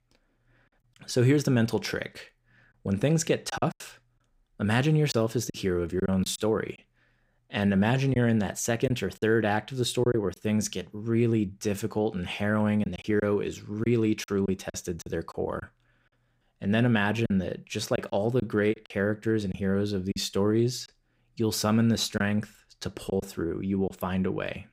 So here's the mental trick. When things get tough, imagine yourself as the hero of your own story. And imagine you're in that second or third act of the story where things get really difficult and harrowing, and the hero is really, truly tested to their core. And then imagine that, just like all the great characters and heroes of these stories, you'll summon the strength to pull through, you will find a way.